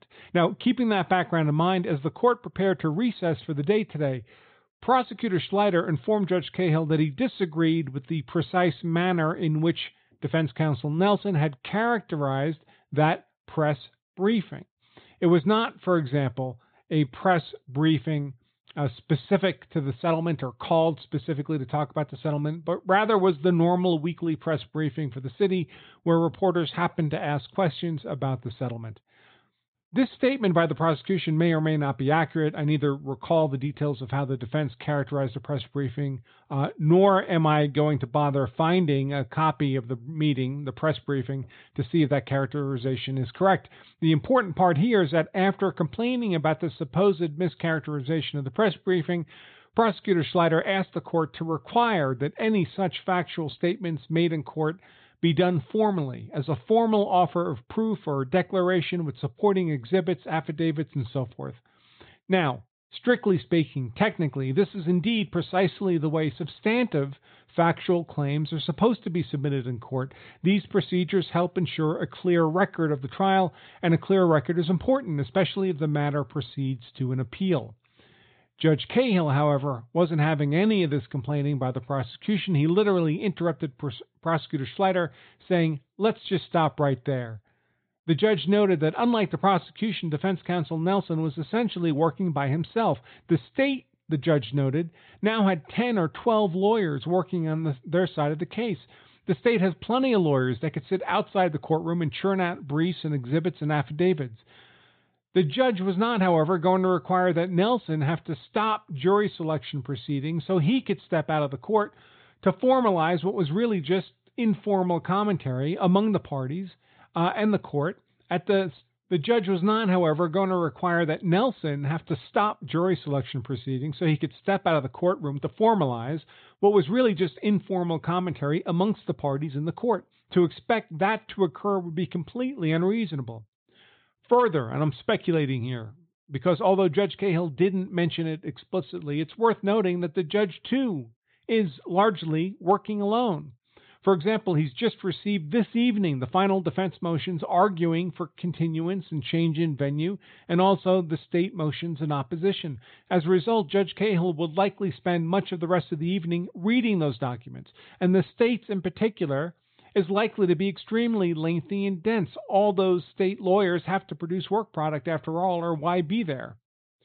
Now, keeping that background in mind, as the court prepared to recess for the day today, Prosecutor Schleider informed Judge Cahill that he disagreed with the precise manner in which Defense Counsel Nelson had characterized that press briefing. It was not, for example, a press briefing. Specific to the settlement or called specifically to talk about the settlement, but rather was the normal weekly press briefing for the city where reporters happened to ask questions about the settlement this statement by the prosecution may or may not be accurate i neither recall the details of how the defense characterized the press briefing uh, nor am i going to bother finding a copy of the meeting the press briefing to see if that characterization is correct the important part here is that after complaining about the supposed mischaracterization of the press briefing Prosecutor Schleider asked the court to require that any such factual statements made in court be done formally as a formal offer of proof or declaration with supporting exhibits, affidavits, and so forth. Now, strictly speaking, technically, this is indeed precisely the way substantive factual claims are supposed to be submitted in court. These procedures help ensure a clear record of the trial, and a clear record is important, especially if the matter proceeds to an appeal. Judge Cahill, however, wasn't having any of this complaining by the prosecution. He literally interrupted Prose- Prosecutor Schleider, saying, Let's just stop right there. The judge noted that unlike the prosecution, defense counsel Nelson was essentially working by himself. The state, the judge noted, now had 10 or 12 lawyers working on the, their side of the case. The state has plenty of lawyers that could sit outside the courtroom and churn out briefs and exhibits and affidavits. The judge was not, however, going to require that Nelson have to stop jury selection proceedings so he could step out of the court to formalize what was really just informal commentary among the parties uh, and the court. at the the judge was not, however, going to require that Nelson have to stop jury selection proceedings, so he could step out of the courtroom to formalize what was really just informal commentary amongst the parties in the court. To expect that to occur would be completely unreasonable further and i'm speculating here because although judge cahill didn't mention it explicitly it's worth noting that the judge too is largely working alone for example he's just received this evening the final defense motions arguing for continuance and change in venue and also the state motions in opposition as a result judge cahill will likely spend much of the rest of the evening reading those documents and the states in particular is likely to be extremely lengthy and dense. All those state lawyers have to produce work product after all, or why be there?